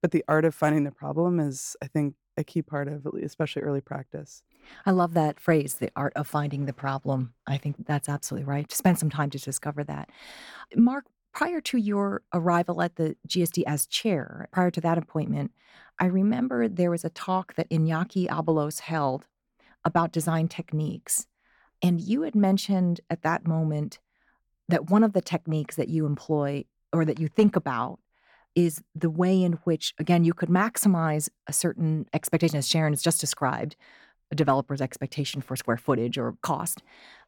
but the art of finding the problem is, I think a key part of, especially early practice. I love that phrase, the art of finding the problem. I think that's absolutely right. Spend some time to discover that. Mark, prior to your arrival at the GSD as chair, prior to that appointment, I remember there was a talk that Iñaki Abalos held about design techniques. And you had mentioned at that moment that one of the techniques that you employ or that you think about is the way in which, again, you could maximize a certain expectation, as Sharon has just described, a developer's expectation for square footage or cost.